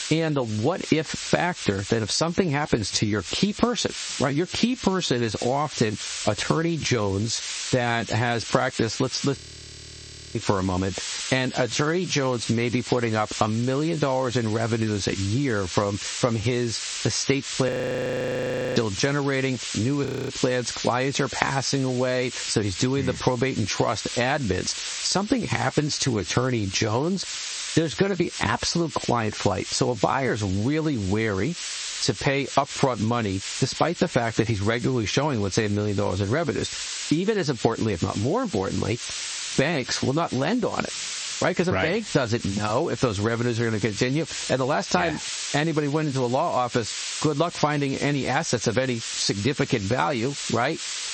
and the what-if factor that if something happens to your key person, right? Your key person is often Attorney Jones that has practiced. Let's let's planning for a moment, and Attorney Jones may be putting up a million dollars in revenues a year from from his. Estate planning still generating new estate plans, clients are passing away. So he's doing mm. the probate and trust admins. Something happens to attorney Jones, there's going to be absolute client flight. So a buyer's really wary to pay upfront money, despite the fact that he's regularly showing, let's say, a million dollars in revenues. Even as importantly, if not more importantly, banks will not lend on it, right? Because a right. bank doesn't know if those revenues are going to continue. And the last time, yeah. Anybody went into a law office, good luck finding any assets of any significant value, right?